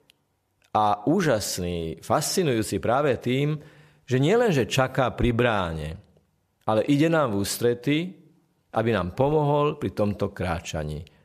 a úžasný, fascinujúci práve tým, že nielenže čaká pri bráne, ale ide nám v ústrety, aby nám pomohol pri tomto kráčaní.